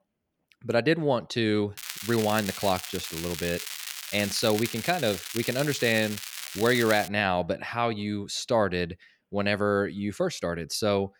But I did want to rewind the clock just a little bit, and so we can kind of we can understand where you're at now, but how you started whenever you first started. So